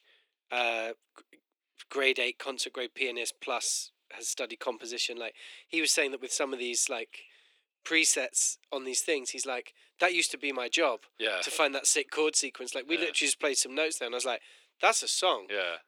uh, grade eight concert grade pianist plus has studied composition like he was saying that with some of these like presets on these things he's like that used to be my job yeah to find that sick chord sequence like we yes. literally just played some notes there and i was like that's a song